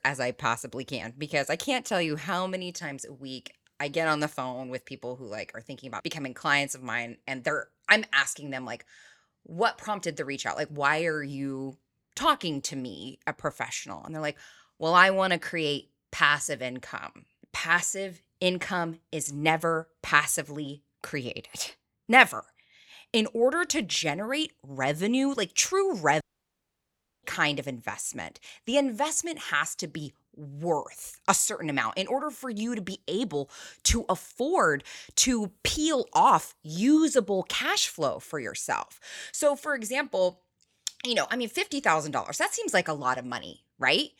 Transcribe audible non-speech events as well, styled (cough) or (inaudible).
as i possibly can because i can't tell you how many times a week i get on the phone with people who like are thinking about becoming clients of mine and they're I'm asking them, like, what prompted the reach out? Like, why are you talking to me, a professional? And they're like, well, I want to create passive income. Passive income is never passively created. (laughs) never. In order to generate revenue, like true revenue kind of investment, the investment has to be. Worth a certain amount in order for you to be able to afford to peel off usable cash flow for yourself. So, for example, you know, I mean, $50,000, that seems like a lot of money, right?